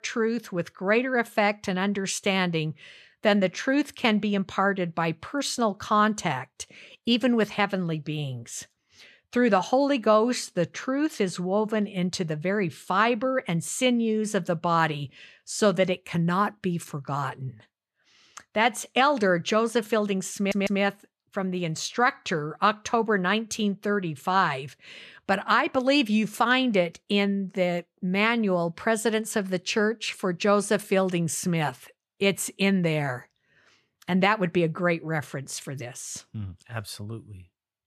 truth with greater effect and understanding then the truth can be imparted by personal contact, even with heavenly beings. Through the Holy Ghost, the truth is woven into the very fiber and sinews of the body so that it cannot be forgotten. That's Elder Joseph Fielding Smith from The Instructor, October 1935. But I believe you find it in the manual, Presidents of the Church for Joseph Fielding Smith. It's in there. And that would be a great reference for this. Mm, absolutely.